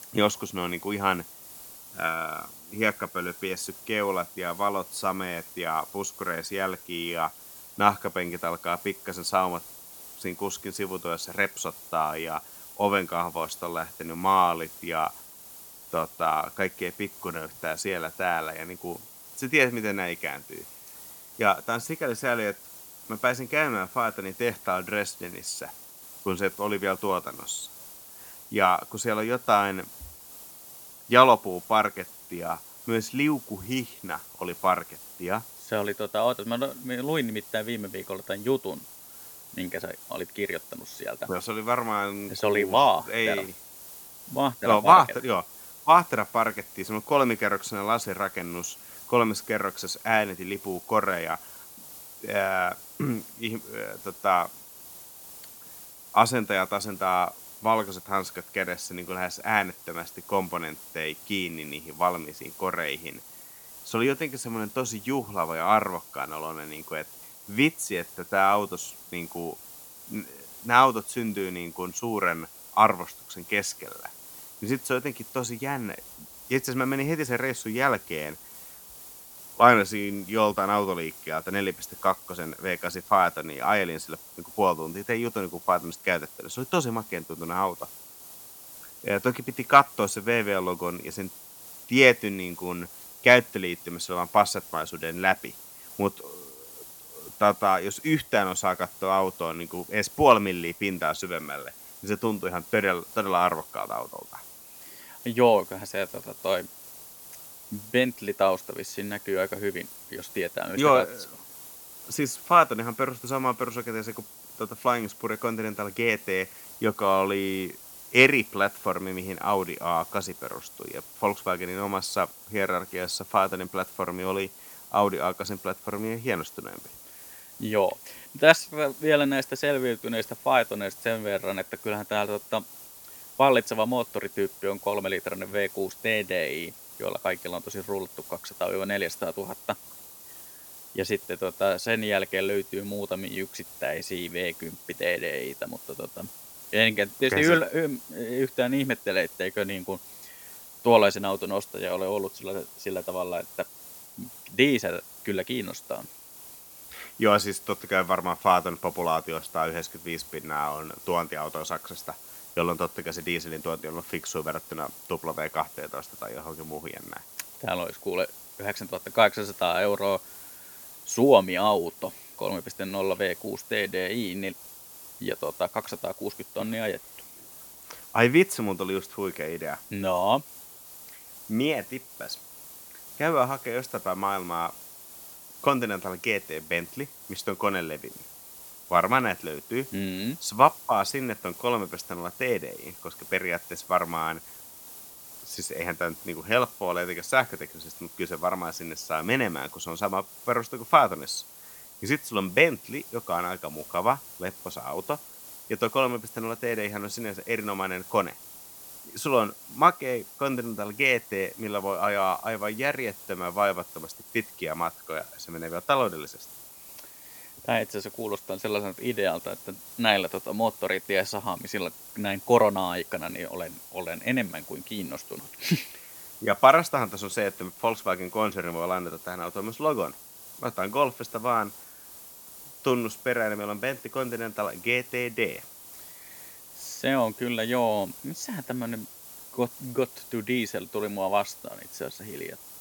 Joskus ne on niin kuin ihan äh, keulat ja valot sameet ja puskureisjälki. ja nahkapenkit alkaa pikkasen saumat siinä kuskin sivutuessa repsottaa ja ovenkahvoista on lähtenyt maalit ja tota, kaikki siellä täällä ja, niin kuin, tiedät, ja se tietää, miten nämä ikääntyy. tämä on sikäli sääli, että mä pääsin käymään Faetanin tehtaan Dresdenissä kun se oli vielä tuotannossa. Ja kun siellä on jotain jalopuuparkettia, myös liukuhihna oli parkettia. Se oli, tota, mä luin nimittäin viime viikolla tämän jutun, minkä sä olit kirjoittanut sieltä. Ja se oli varmaan... Ja se oli vaahtera. Ei... Vahtera no, vahtera, vahtera parketti, se on kolmikerroksena lasirakennus, kolmessa ääneti lipuu korea, äh, äh, tota asentajat asentaa valkoiset hanskat kädessä niin kuin lähes äänettömästi komponentteja kiinni niihin valmiisiin koreihin. Se oli jotenkin semmoinen tosi juhlava ja arvokkaan aloinen, niin kuin, että vitsi, että tämä autos, niin kuin, nämä autot syntyy niin suuren arvostuksen keskellä. Sitten se on jotenkin tosi jännä. Itse asiassa mä menin heti sen reissun jälkeen, lainasin joltain autoliikkeeltä 4.2 V8 Phaeton ja ajelin sillä niin kuin puoli tuntia. Tein jutun niin Se oli tosi makentuntunut auto. Ja toki piti katsoa se VV-logon ja sen tietyn niin kuin, käyttöliittymässä olevan passatmaisuuden läpi. Mutta jos yhtään osaa katsoa autoa niin edes puoli milliä pintaa syvemmälle, niin se tuntui ihan todella, todella arvokkaalta autolta. Joo, kyllähän se tota, toimii. Bentley tausta näkyy aika hyvin, jos tietää myös. Joo, eh, siis Faetonihan perustui samaan perusrakenteeseen kuin tuota, Flying Spur ja Continental GT, joka oli eri platformi, mihin Audi A8 perustui. Ja Volkswagenin omassa hierarkiassa Faetonin platformi oli Audi A8 platformien hienostuneempi. Joo. Tässä vielä näistä selviytyneistä Faetoneista sen verran, että kyllähän täällä totta, vallitseva moottorityyppi on 3 V6 TDI, joilla kaikilla on tosi rullattu 200 000 400 000. Ja sitten tota, sen jälkeen löytyy muutamia yksittäisiä v 10 tdeitä mutta tota, enkä tietysti okay, se... yl- y- yhtään ihmettele, etteikö niin kuin, tuollaisen auton ostaja ole ollut sillä, sillä, tavalla, että diesel kyllä kiinnostaa. Joo, siis totta kai varmaan Faaton populaatiosta 195 pinnaa on tuontiauto Saksasta jolloin totta kai se dieselin tuonti on ollut fiksua verrattuna W12 tai johonkin muuhun näin. Täällä olisi kuule 9800 euroa Suomi-auto 3.0 V6 TDI ja tuota 260 tonnia ajettu. Ai vitsi, mun oli just huikea idea. No. Mietippäs. Käydään hakemaan jostain päin maailmaa Continental GT Bentley, mistä on kone levinnyt varmaan näitä löytyy, sinne mm. swappaa sinne ton 3.0 TDI, koska periaatteessa varmaan, siis eihän tämä nyt niin helppoa ole sähköteknisesti, mutta kyllä se varmaan sinne saa menemään, kun se on sama perusta kuin Fatonissa. Ja sitten sulla on Bentley, joka on aika mukava, lepposa auto, ja tuo 3.0 TDI on sinänsä erinomainen kone. Sulla on makei Continental GT, millä voi ajaa aivan järjettömän vaivattomasti pitkiä matkoja, ja se menee vielä taloudellisesti. Tämä itse asiassa kuulostaa sellaisena että idealta, että näillä tota, ja sahaamisilla näin korona-aikana niin olen, olen, enemmän kuin kiinnostunut. ja parastahan tässä on se, että Volkswagen konserni voi lainata tähän autoon myös logon. Mä golfista vaan tunnusperäinen, meillä on Bentley Continental GTD. Se on kyllä, joo. Missähän tämmöinen got, got, to diesel tuli mua vastaan itse asiassa